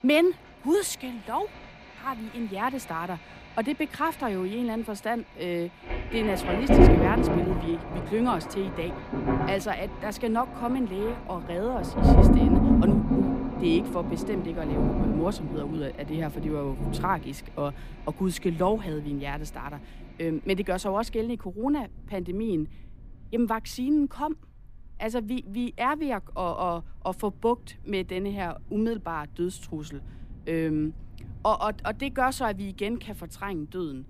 men, gudskelov, har vi en hjertestarter. Og det bekræfter jo i en eller anden forstand øh, det naturalistiske verdensbillede, vi, vi klynger os til i dag. Altså, at der skal nok komme en læge og redde os i sidste ende. Og nu, nu, det er ikke for bestemt ikke at lave morsomheder ud af det her, for det var jo tragisk. Og, og gudske lov havde vi en hjertestarter. Øhm, men det gør så også gældende i coronapandemien. Jamen, vaccinen kom. Altså, vi, vi er ved at, at, at, at få bugt med denne her umiddelbare dødstrussel. Øhm, og, og, og det gør så, at vi igen kan fortrænge døden.